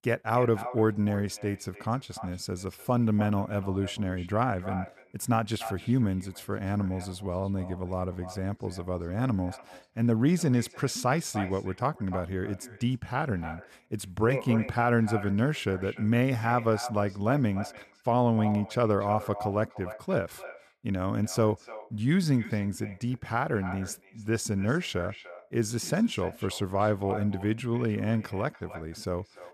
get out of ordinary states of consciousness as a fundamental evolutionary drive and it's not just for humans it's for animals as well and they give a lot of examples of other animals and the reason is precisely what we're talking about here it's depatterning it's breaking uh-huh. patterns of inertia that may have us like lemmings following each other off a collective cliff you know and so using things that depattern these this inertia is essential for survival individually and collectively. So,